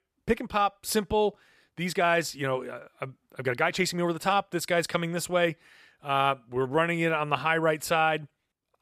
Pick and pop, simple. These guys, you know, I've got a guy chasing me over the top. This guy's coming this way. Uh, we're running it on the high right side.